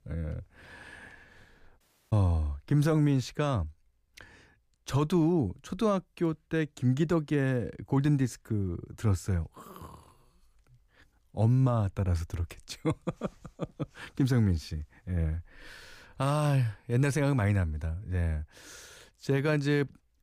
김성민 씨가 저도 초등학교 때 김기덕의 골든 디스크 들었어요. 엄마 따라서 들었겠죠. 김성민 씨. 예. 아, 옛날 생각이 많이 납니다. 예. 제가 이제